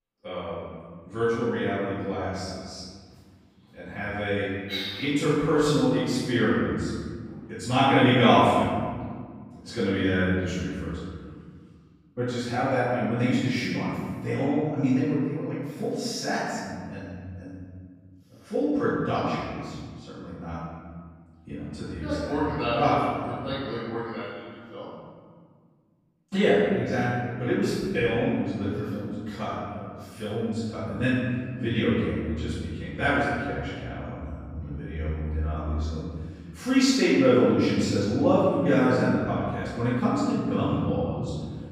uh, virtual reality glasses and have a interpersonal experience, it's not going to be golfing. It's going to be that industry first, but just how that, I mean, when they used to shoot on film, I mean, they were, they were like full sets and, and, and full productions, certainly not. You know, to the extent like of the Godfather, indie, like like working on an indie film. Yeah, exactly. But it was film. It was lit for film. It was cut. Uh, film was cut, and then video came, and it just became that was the cash cow when the when the video moved in. Obviously, Free State Revolution says love you guys and the podcast. When it comes to gun laws,